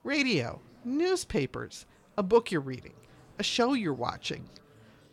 radio, newspapers, a book you're reading, a show you're watching.